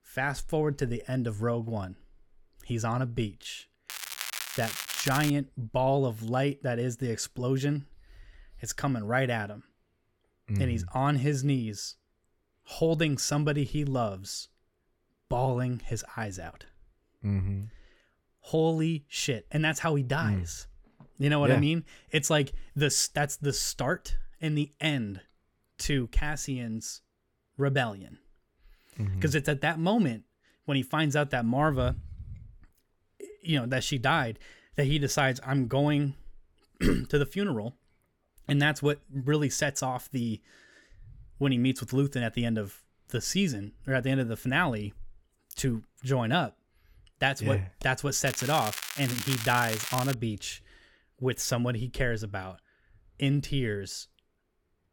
Fast forward to the end of Rogue One, he's on a beach that giant ball of light that is the explosion it's coming right at him mm-hmm. and he's on his knees holding somebody he loves bawling his eyes out mm-hmm. Holy shit and that's how he dies. Mm-hmm. You know what yeah. I mean? It's like this that's the start and the end to Cassian's rebellion because mm-hmm. it's at that moment when he finds out that Marva, you know that she died that he decides I'm going to the funeral and that's what really sets off the when he meets with Luther at the end of the season or at the end of the finale to join up that's yeah. what that's what sets it off and he dies on a beach with someone he cares about in tears